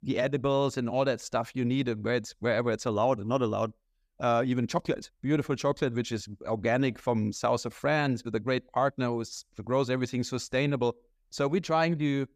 the edibles and all that stuff you need and where wherever it's allowed and not allowed uh even chocolate beautiful chocolate which is organic from south of france with a great partner who's, who grows everything sustainable so we're trying to